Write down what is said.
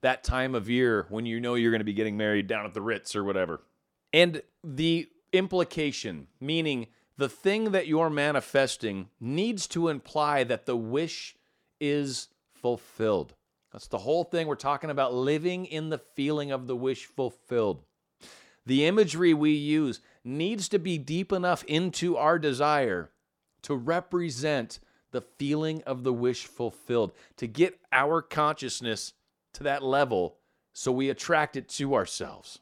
that time of year when you know you're going to be getting married down at the Ritz or whatever. And the implication, meaning the thing that you're manifesting, needs to imply that the wish is fulfilled. That's the whole thing we're talking about living in the feeling of the wish fulfilled. The imagery we use needs to be deep enough into our desire to represent the feeling of the wish fulfilled, to get our consciousness to that level so we attract it to ourselves.